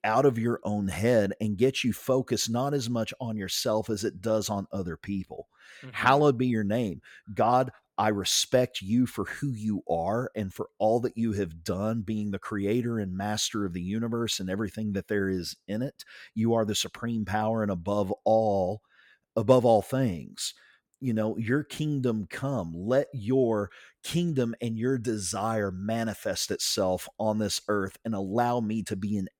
out of your own head and gets you focused not as much on yourself as it does on other people. Mm-hmm. Hallowed be your name, God. I respect you for who you are and for all that you have done being the creator and master of the universe and everything that there is in it. You are the supreme power and above all, above all things. You know, your kingdom come, let your kingdom and your desire manifest itself on this earth and allow me to be an